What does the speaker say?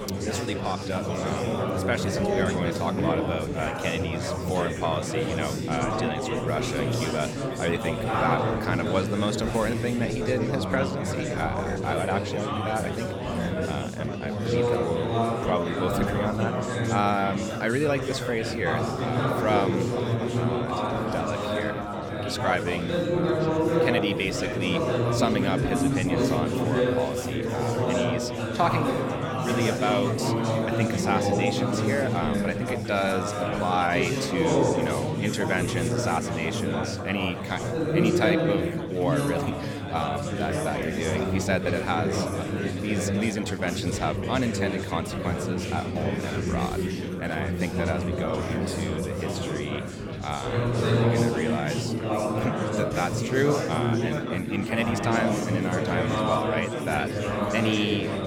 This really popped up, um, especially since we are going to talk a lot about uh, Kennedy's foreign policy. You know, uh, dealings with Russia and Cuba. I really think that kind of was the most important thing that he did in his presidency. I I, I would actually argue that. I think, uh, and I believe that we'll probably both agree on that. Um, I really like this phrase here uh, from uh, Delek here, uh, describing um, Kennedy basically summing up his opinions on foreign policy, uh, and he's talking. Really about, I think assassinations here, Um, but I think it does apply to you know interventions, assassinations, any any type of war really um, that that you're doing. He said that it has uh, these these interventions have unintended consequences at home and abroad, and I think that as we go into the history, um, we're really going to realize that that's true, uh, and, and in Kennedy's time, and in our time as well, right, that any,